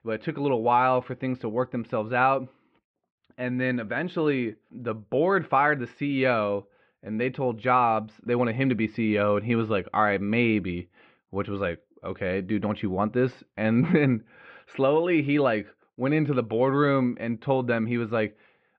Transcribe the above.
but it took a little while for things to work themselves out and then eventually the board fired the ceo and they told jobs they wanted him to be ceo and he was like all right maybe which was like okay dude don't you want this and then slowly he like went into the boardroom and told them he was like